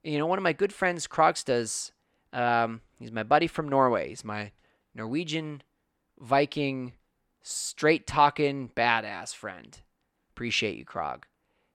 You know, one of my good friends, Krogstas, um, he's my buddy from Norway. He's my Norwegian, Viking, straight talking, badass friend. Appreciate you, Krog.